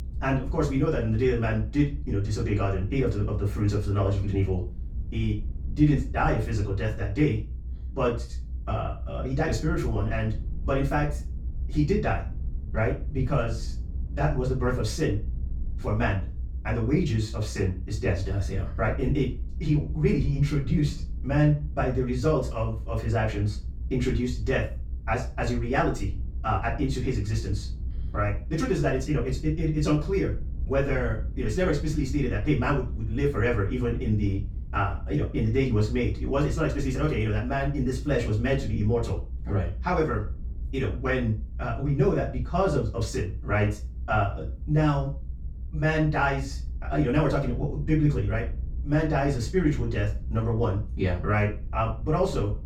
and of course we know that in the day that man did you know disobey god and ate of the of the fruits of the knowledge of good and evil he didn't die a physical death that day hmm. but uh, uh, he died a spiritual one and but in fact he did die right because that was the birth of sin for man and the wages of sin is death here right in a, he really he introduced man by the results of of his actions introduced death as as a reality uh into his existence mm. right the truth is, is that it's you know it's it it it's unclear whether you know it's never explicitly stated that hey man would would live forever even in the uh, you know, in the day he was made, it was, it's not explicitly said, okay, you know, that man in this flesh was meant to be immortal. Right. right. However, you know, when uh, we know that because of of sin, right, uh now man dies, uh, you know, now we're talking what would, biblically, right? Man dies a spiritual death, number one. Yeah. Right. Um, but also,